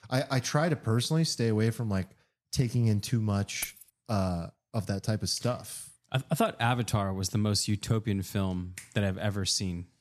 I, I try to personally stay away from like taking in too much, uh, of that type of stuff. I, I thought avatar was the most utopian film that I've ever seen.